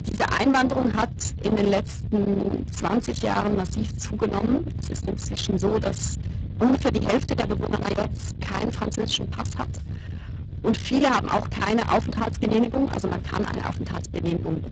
diese Einwanderung hat in den letzten 20 Jahren massiv zugenommen. Es ist inzwischen so, dass ungefähr die Hälfte der Bewohner Mayotts keinen französischen Pass hat. Und viele haben auch keine Aufenthaltsgenehmigung. Also man kann eine Aufenthaltsgenehmigung